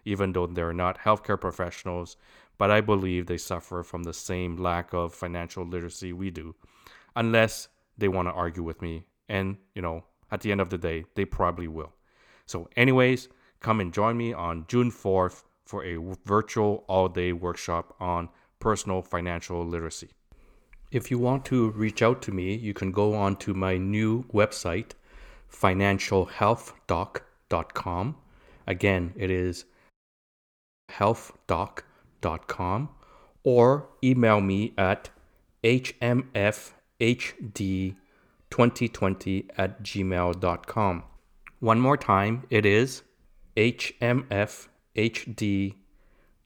even though they're not healthcare professionals but i believe they suffer from the same lack of financial literacy we do unless they want to argue with me and you know at the end of the day they probably will so anyways come and join me on june 4th for a virtual all-day workshop on personal financial literacy if you want to reach out to me you can go on to my new website financialhealthdoc.com again it is financialhealthdoc.com or email me at hmfhd2020 at gmail.com one more time it is hmf HD